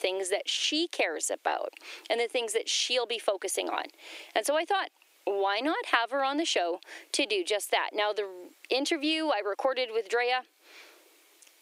things that she cares about and the things that she'll be focusing on and so i thought why not have her on the show to do just that now the interview i recorded with drea.